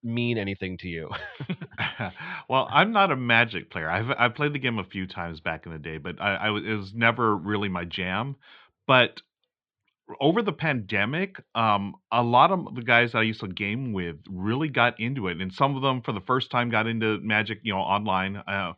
mean anything to you well i'm not a magic player I've, I've played the game a few times back in the day but i, I was, it was never really my jam but over the pandemic um, a lot of the guys i used to game with really got into it and some of them for the first time got into magic you know online uh,